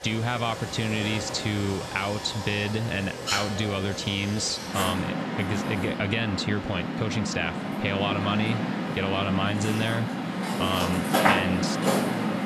do have opportunities to outbid and outdo other teams um it, again to your point coaching staff pay a lot of money get a lot of minds in there um and